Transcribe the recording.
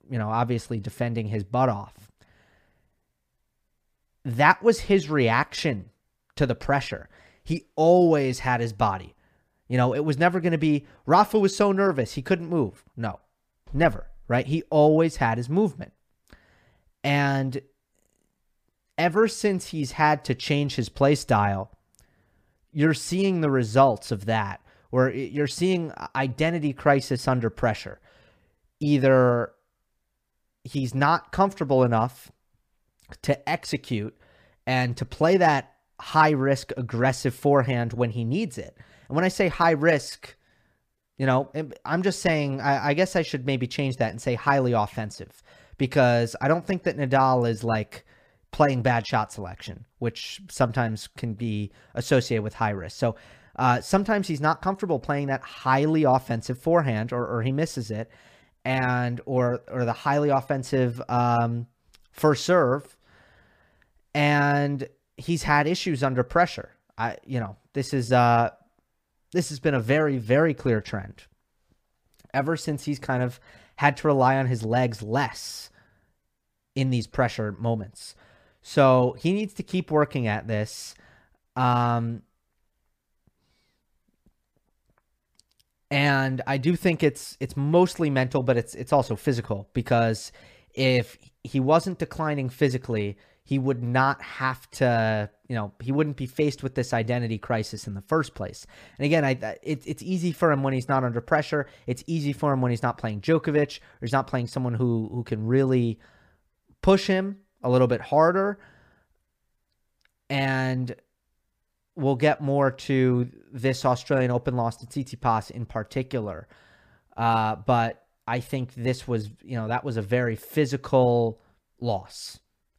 you know, obviously defending his butt off. That was his reaction to the pressure. He always had his body. You know, it was never going to be Rafa was so nervous he couldn't move. No, never, right? He always had his movement. And ever since he's had to change his play style, you're seeing the results of that where you're seeing identity crisis under pressure. Either he's not comfortable enough to execute and to play that high risk aggressive forehand when he needs it. And when I say high risk, you know I'm just saying I, I guess I should maybe change that and say highly offensive because I don't think that Nadal is like playing bad shot selection, which sometimes can be associated with high risk. So uh, sometimes he's not comfortable playing that highly offensive forehand or, or he misses it and or or the highly offensive um, first serve, and he's had issues under pressure. I you know this is uh this has been a very, very clear trend ever since he's kind of had to rely on his legs less in these pressure moments. So he needs to keep working at this um, And I do think it's it's mostly mental, but it's it's also physical because if he wasn't declining physically, he would not have to, you know, he wouldn't be faced with this identity crisis in the first place. And again, I, it, it's easy for him when he's not under pressure. It's easy for him when he's not playing Djokovic or he's not playing someone who who can really push him a little bit harder. And we'll get more to this Australian Open loss to Pass in particular. Uh, but I think this was, you know, that was a very physical loss